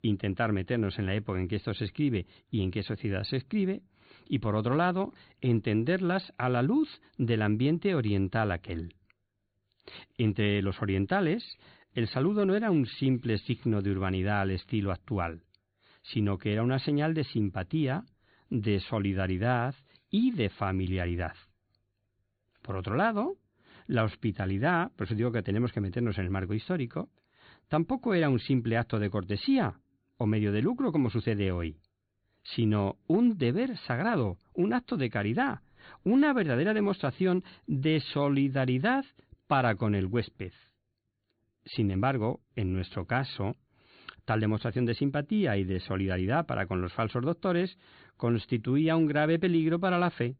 intentar meternos en la época en que esto se escribe y en qué sociedad se escribe. Y por otro lado, entenderlas a la luz del ambiente oriental aquel. Entre los orientales, el saludo no era un simple signo de urbanidad al estilo actual, sino que era una señal de simpatía, de solidaridad y de familiaridad. Por otro lado, la hospitalidad, por eso digo que tenemos que meternos en el marco histórico, tampoco era un simple acto de cortesía o medio de lucro como sucede hoy, sino un deber sagrado, un acto de caridad, una verdadera demostración de solidaridad para con el huésped. Sin embargo, en nuestro caso, tal demostración de simpatía y de solidaridad para con los falsos doctores constituía un grave peligro para la fe.